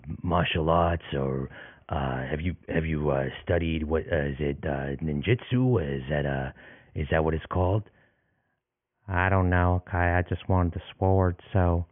martial arts or uh, have you have you uh, studied what uh, is it uh ninjutsu or is that uh, is that what it's called? I don't know, Kai. I just wanted the sword, so